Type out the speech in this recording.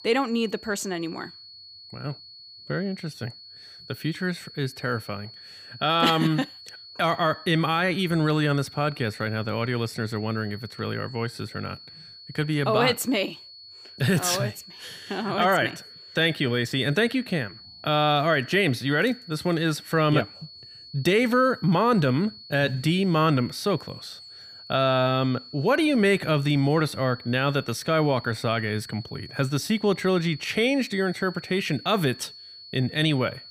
they don't need the person anymore. Wow, very interesting. The future is is terrifying. Um, Are are, am I even really on this podcast right now? The audio listeners are wondering if it's really our voices or not. It could be a. Oh, it's me. It's me. me. All right, thank you, Lacey, and thank you, Cam. Uh, All right, James, you ready? This one is from Daver Mondum at D Mondum. So close. Um what do you make of the Mortis arc now that the Skywalker saga is complete? Has the sequel trilogy changed your interpretation of it in any way?